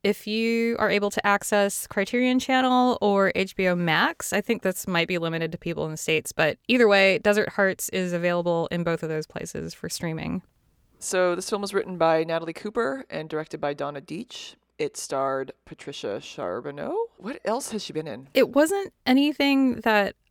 if you are able to access Criterion Channel or HBO Max, I think this might be limited to people in the States, but either way, Desert Hearts is available in both of those places for streaming. So, this film was written by Natalie Cooper and directed by Donna Deach. It starred Patricia Charbonneau. What else has she been in? It wasn't anything that